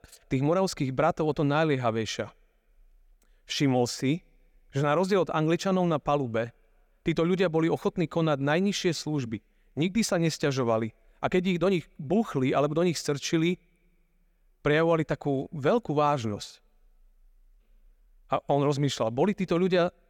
tých moravských bratov o to najliehavejšia. Všimol si, že na rozdiel od angličanov na palube, títo ľudia boli ochotní konať najnižšie služby, nikdy sa nesťažovali a keď ich do nich buchli alebo do nich strčili, prejavovali takú veľkú vážnosť. A on rozmýšľal, boli títo ľudia,